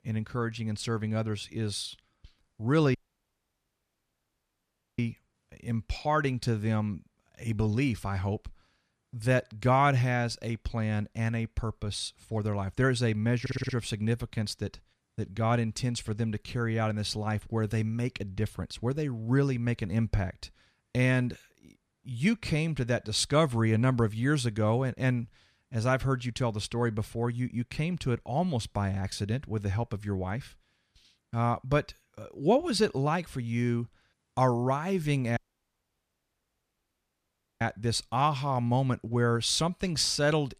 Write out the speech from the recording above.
in encouraging and serving others is really imparting to them a belief i hope that god has a plan and a purpose for their life there is a measure of significance that that god intends for them to carry out in this life where they make a difference where they really make an impact and you came to that discovery a number of years ago, and, and as I've heard you tell the story before, you, you came to it almost by accident with the help of your wife. Uh, but what was it like for you arriving at this aha moment, where something settled